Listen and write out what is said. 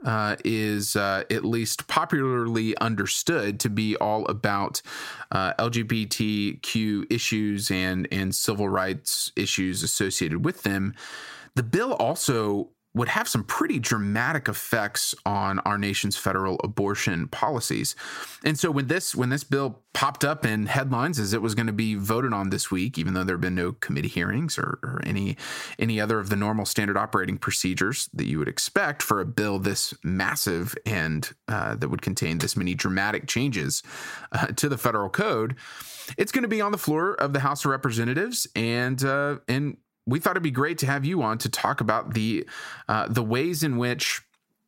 is uh, at least popularly understood to be all about uh, LGBTQ issues and, and civil rights issues associated with them, the bill also would have some pretty dramatic effects on our nation's federal abortion policies, and so when this when this bill popped up in headlines as it was going to be voted on this week, even though there have been no committee hearings or, or any any other of the normal standard operating procedures that you would expect for a bill this massive and uh, that would contain this many dramatic changes uh, to the federal code, it's going to be on the floor of the House of Representatives, and uh, and we thought it'd be great to have you on to talk about the. Uh, the ways in which